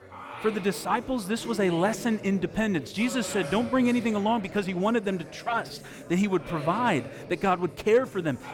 For the disciples, this was a lesson in dependence. Jesus said, Don't bring anything along because he wanted them to trust that he would provide, that God would care for them.